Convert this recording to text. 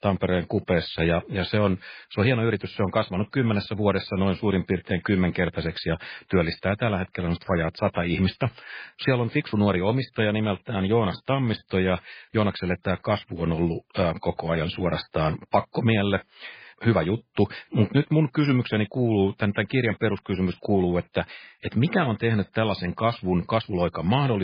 Tampereen Kupeessa. Ja, ja se, on, se on hieno yritys, se on kasvanut kymmenessä vuodessa noin suurin piirtein kymmenkertaiseksi ja työllistää tällä hetkellä noin vajaat sata ihmistä. Siellä on fiksu nuori omistaja nimeltään Joonas Tammisto ja Joonakselle tämä kasvu on ollut äh, koko ajan suorastaan pakkomielle hyvä juttu. Mutta mm. nyt mun kysymykseni kuuluu, tämän, tämän kirjan peruskysymys kuuluu, että et mikä on tehnyt tällaisen kasvun kasvuloikan